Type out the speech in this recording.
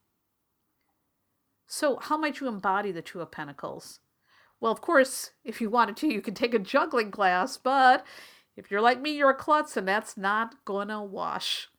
So, how might you embody the Two of Pentacles? Well, of course, if you wanted to, you could take a juggling class, but if you're like me, you're a klutz and that's not going to wash.